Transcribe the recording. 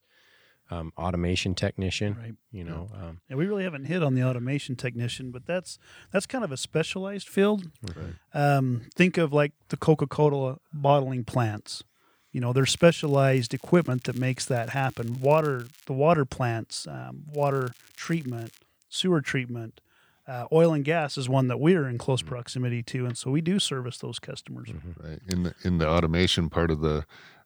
um, automation technician right you know And yeah. um, yeah, we really haven't hit on the automation technician but that's that's kind of a specialized field right. um, think of like the coca-cola bottling plants you know, there's specialized equipment that makes that happen. Water, the water plants, um, water treatment, sewer treatment. Uh, oil and gas is one that we are in close proximity to, and so we do service those customers. Mm-hmm. Right. In the in the automation part of the, um,